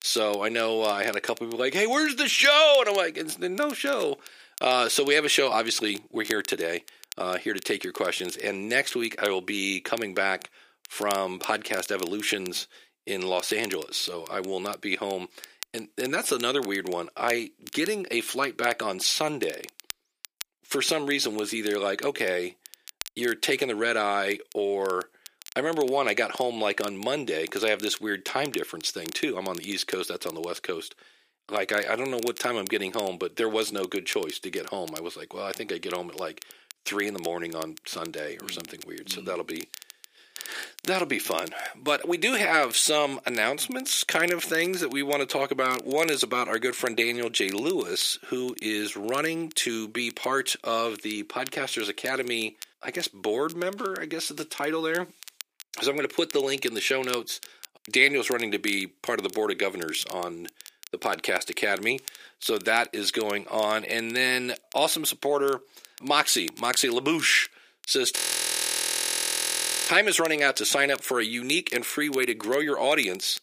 So I know uh, I had a couple of people like, hey, where's the show? And I'm like, it's no show. Uh, so we have a show. Obviously, we're here today uh, here to take your questions. And next week I will be coming back. From Podcast Evolutions in Los Angeles, so I will not be home, and and that's another weird one. I getting a flight back on Sunday, for some reason was either like okay, you're taking the red eye, or I remember one I got home like on Monday because I have this weird time difference thing too. I'm on the East Coast, that's on the West Coast. Like I, I don't know what time I'm getting home, but there was no good choice to get home. I was like, well, I think I get home at like three in the morning on Sunday or mm-hmm. something weird. So that'll be. That'll be fun. But we do have some announcements, kind of things that we want to talk about. One is about our good friend Daniel J. Lewis, who is running to be part of the Podcasters Academy, I guess, board member, I guess is the title there. So I'm going to put the link in the show notes. Daniel's running to be part of the board of governors on the Podcast Academy. So that is going on. And then, awesome supporter, Moxie, Moxie LaBouche. Says, so time is running out to sign up for a unique and free way to grow your audience.